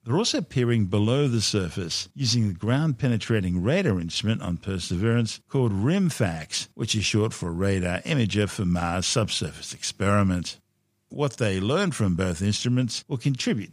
they're also peering below the surface using the ground-penetrating radar instrument on perseverance called rimfax which is short for radar imager for mars subsurface Experiment. What they learn from both instruments will